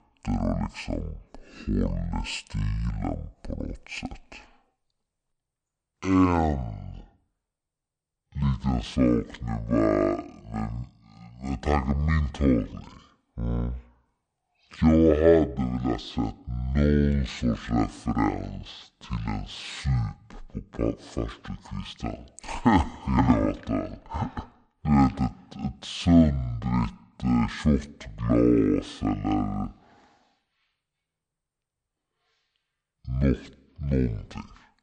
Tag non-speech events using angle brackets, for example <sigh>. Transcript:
och liksom håller stilen på något sätt. En liten sak nu bara, med, med tanke på min tolkning. Mm. Jag hade velat se någon sorts referens till en sup på farstukvisten <laughs> i låten. Du vet, ett, ett söndrigt eller not, någonting.